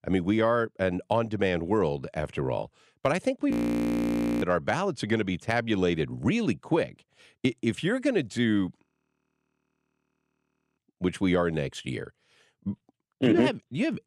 I mean, we are an on demand world after all. But I think we've that our ballots are going to be tabulated really quick. If you're going to do, which we are next year, mm-hmm. do, you have, do you have